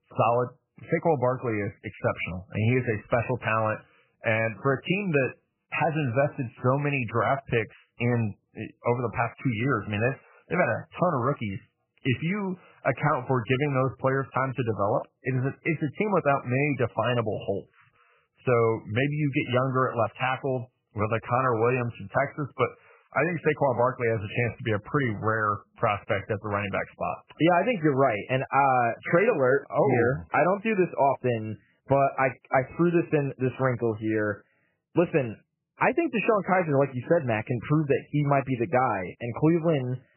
solid. Saquon Barkley is exceptional, and he is a special talent. And for a team that. Has invested so many draft picks in over the past two years. I mean, they've they've had a ton of rookies. If you account for giving those players time to develop, it is a it's a team without many definable holes. So maybe you get younger at left tackle with a Connor Williams from Texas, but I think Saquon Barkley has a chance to be a pretty rare prospect at the running back spot. Yeah, I think you're right. And uh trade alert oh. here. I don't do this often, but i I threw this in this wrinkle here. Listen. I think Deshaun Kaiser, like you said, Mac, can prove that he might be the guy, and Cleveland